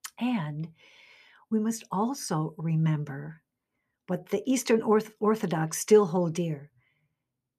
And we must also remember what the Eastern Orthodox still hold dear